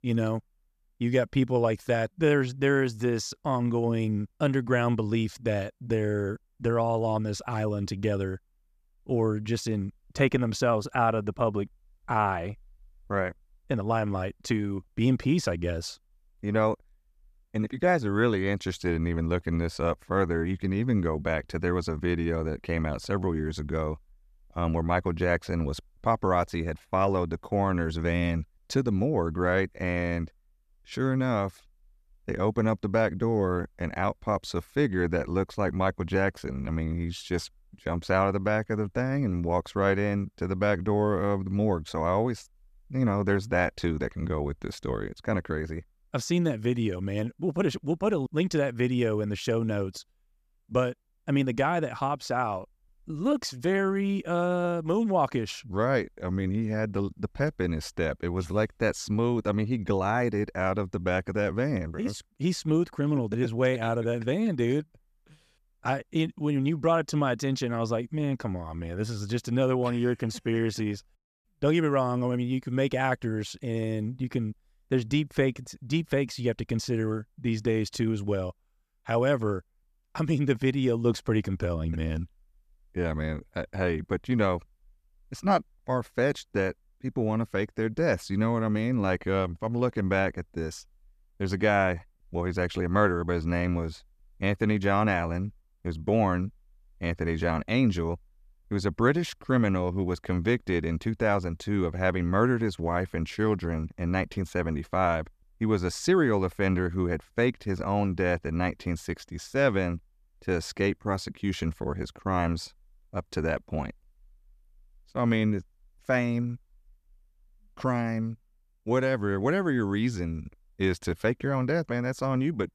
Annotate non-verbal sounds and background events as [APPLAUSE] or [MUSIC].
You know, you got people like that. There's there is this ongoing underground belief that they're they're all on this island together or just in taking themselves out of the public eye. Right in the limelight to be in peace i guess you know and if you guys are really interested in even looking this up further you can even go back to there was a video that came out several years ago um, where michael jackson was paparazzi had followed the coroner's van to the morgue right and sure enough they open up the back door and out pops a figure that looks like michael jackson i mean he's just jumps out of the back of the thing and walks right in to the back door of the morgue so i always. You know, there's that too that can go with this story. It's kind of crazy. I've seen that video, man. We'll put a we'll put a link to that video in the show notes. But I mean, the guy that hops out looks very uh, moonwalkish. Right. I mean, he had the the pep in his step. It was like that smooth. I mean, he glided out of the back of that van. Bro. He's he smooth criminal did his way [LAUGHS] out of that van, dude. I it, when you brought it to my attention, I was like, "Man, come on, man. This is just another one of your conspiracies." [LAUGHS] Don't get me wrong. I mean, you can make actors, and you can. There's deep fake deep fakes you have to consider these days too, as well. However, I mean, the video looks pretty compelling, man. Yeah, I man. I, hey, but you know, it's not far fetched that people want to fake their deaths. You know what I mean? Like, uh, if I'm looking back at this, there's a guy. Well, he's actually a murderer, but his name was Anthony John Allen. He was born Anthony John Angel. He was a British criminal who was convicted in 2002 of having murdered his wife and children in 1975. He was a serial offender who had faked his own death in 1967 to escape prosecution for his crimes up to that point. So, I mean, fame, crime, whatever, whatever your reason is to fake your own death, man, that's on you. But